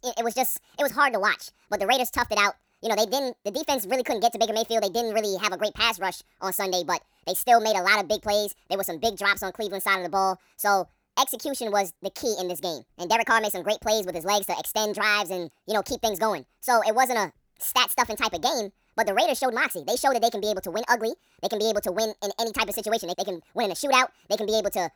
it was just it was hard to watch but the raiders toughed it out you know they didn't the defense really couldn't get to baker mayfield they didn't really have a great pass rush on sunday but they still made a lot of big plays there were some big drops on cleveland side of the ball so execution was the key in this game and derek carr made some great plays with his legs to extend drives and you know, keep things going. So it wasn't a stat stuffing type of game, but the Raiders showed Moxie. They showed that they can be able to win ugly. They can be able to win in any type of situation. They, they can win in a shootout. They can be able to